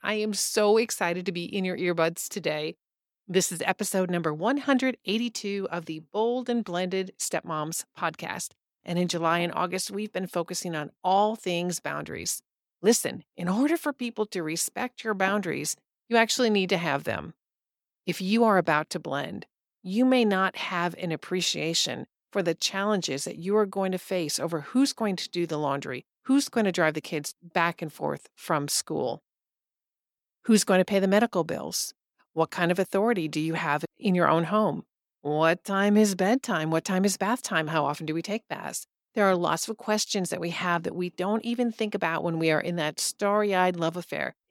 I am so excited to be in your earbuds today. This is episode number 182 of the Bold and Blended Stepmoms podcast. And in July and August, we've been focusing on all things boundaries. Listen, in order for people to respect your boundaries, you actually need to have them. If you are about to blend, you may not have an appreciation for the challenges that you are going to face over who's going to do the laundry, who's going to drive the kids back and forth from school, who's going to pay the medical bills, what kind of authority do you have in your own home, what time is bedtime, what time is bath time, how often do we take baths. There are lots of questions that we have that we don't even think about when we are in that starry eyed love affair.